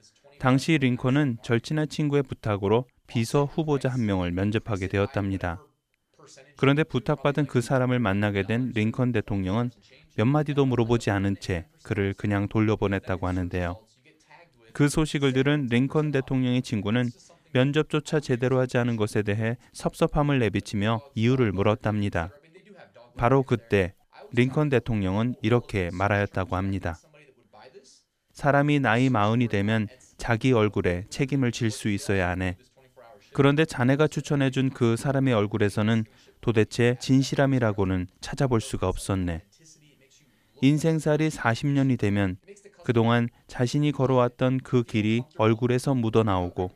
당시 링컨은 절친한 친구의 부탁으로 비서 후보자 한 명을 면접하게 되었답니다. 그런데 부탁받은 그 사람을 만나게 된 링컨 대통령은 몇 마디도 물어보지 않은 채 그를 그냥 돌려보냈다고 하는데요. 그 소식을 들은 링컨 대통령의 친구는 면접조차 제대로 하지 않은 것에 대해 섭섭함을 내비치며 이유를 물었답니다. 바로 그때 링컨 대통령은 이렇게 말하였다고 합니다. 사람이 나이 마흔이 되면 자기 얼굴에 책임을 질수 있어야 하네. 그런데 자네가 추천해준 그 사람의 얼굴에서는 도대체 진실함이라고는 찾아볼 수가 없었네. 인생살이 40년이 되면 그동안 자신이 걸어왔던 그 길이 얼굴에서 묻어나오고